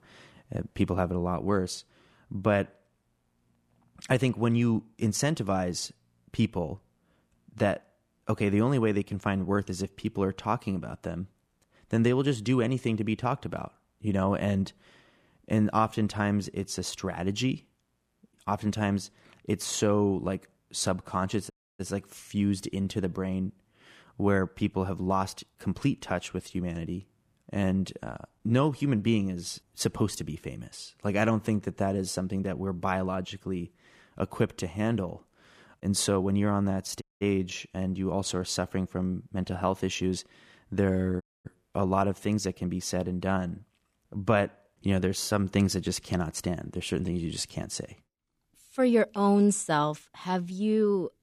uh, people have it a lot worse. But I think when you incentivize people that. Okay, the only way they can find worth is if people are talking about them. Then they will just do anything to be talked about, you know, and and oftentimes it's a strategy. Oftentimes it's so like subconscious that's like fused into the brain where people have lost complete touch with humanity and uh, no human being is supposed to be famous. Like I don't think that that is something that we're biologically equipped to handle. And so, when you're on that stage, and you also are suffering from mental health issues, there are a lot of things that can be said and done. But you know, there's some things that just cannot stand. There's certain things you just can't say. For your own self, have you